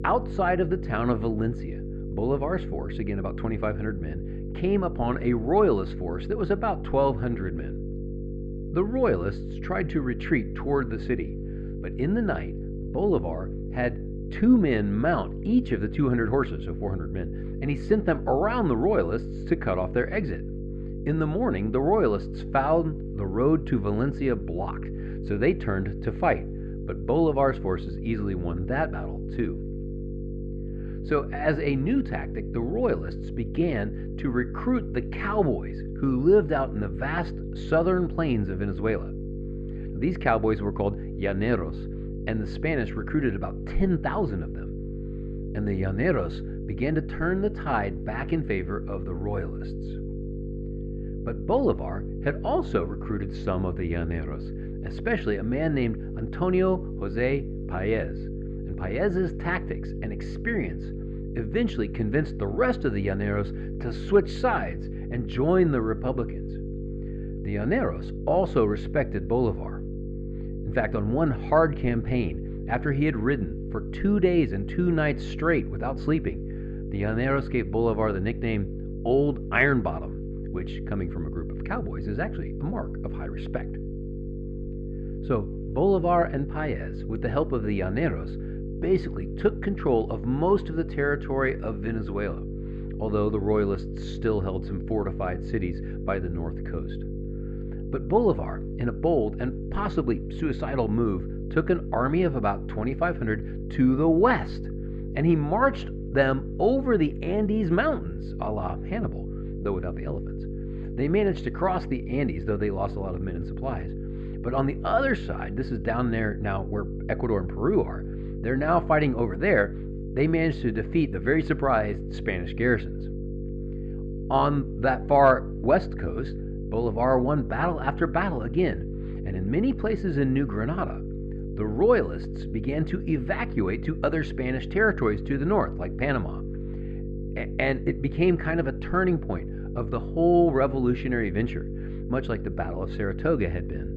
Outside of the town of Valencia, Bolivar's force, again about 2,500 men, came upon a royalist force that was about 1,200 men. The royalists tried to retreat toward the city, but in the night, Bolivar had two men mount each of the 200 horses, so 400 men, and he sent them around the royalists to cut off their exit. In the morning, the royalists found the road to Valencia blocked, so they turned to fight, but Bolivar's forces easily won that battle too. So as a new tactic, the royalists began to recruit the cowboys who lived out in the vast southern plains of Venezuela. These cowboys were called llaneros, and the Spanish recruited about 10,000 of them, and the llaneros began to turn the tide back in favor of the royalists. But Bolivar had also recruited some of the llaneros, especially a man named Antonio Jose Paez, and Paez's tactics and experience Eventually, convinced the rest of the llaneros to switch sides and join the Republicans. The llaneros also respected Bolivar. In fact, on one hard campaign, after he had ridden for two days and two nights straight without sleeping, the llaneros gave Bolivar the nickname Old Ironbottom, which, coming from a group of cowboys, is actually a mark of high respect. So, Bolivar and Paez, with the help of the llaneros, Basically, took control of most of the territory of Venezuela, although the royalists still held some fortified cities by the north coast. But Bolivar, in a bold and possibly suicidal move, took an army of about 2,500 to the west, and he marched them over the Andes Mountains, a la Hannibal, though without the elephants. They managed to cross the Andes, though they lost a lot of men and supplies. But on the other side, this is down there now where Ecuador and Peru are. They're now fighting over there. They managed to defeat the very surprised Spanish garrisons. On that far west coast, Bolivar won battle after battle again. And in many places in New Granada, the royalists began to evacuate to other Spanish territories to the north, like Panama. A- and it became kind of a turning point of the whole revolutionary venture, much like the Battle of Saratoga had been